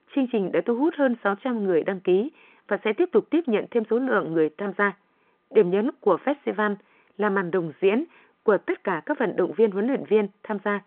chương trình đã thu hút hơn 600 người đăng ký và sẽ tiếp tục tiếp nhận thêm số lượng người tham gia. Điểm nhấn của festival là màn đồng diễn của tất cả các vận động viên huấn luyện viên tham gia